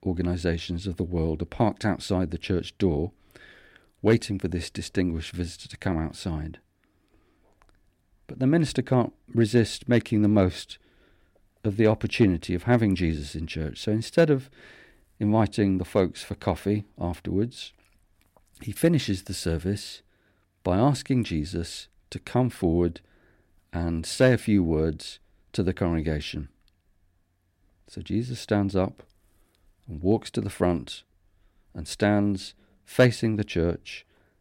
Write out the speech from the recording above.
organizations of the world are parked outside the church door waiting for this distinguished visitor to come outside. But the minister can't resist making the most of the opportunity of having Jesus in church. So instead of inviting the folks for coffee afterwards, he finishes the service by asking Jesus to come forward and say a few words to the congregation so Jesus stands up and walks to the front and stands facing the church